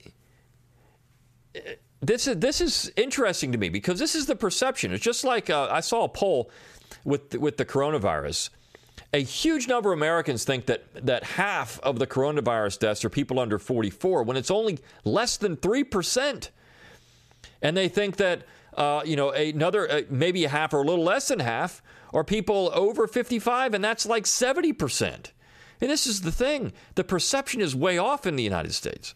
this, is, this is interesting to me because this is the perception. It's just like uh, I saw a poll with, with the coronavirus. A huge number of Americans think that, that half of the coronavirus deaths are people under 44 when it's only less than 3%. And they think that, uh, you know, another, uh, maybe a half or a little less than half are people over 55, and that's like 70%. And this is the thing. The perception is way off in the United States.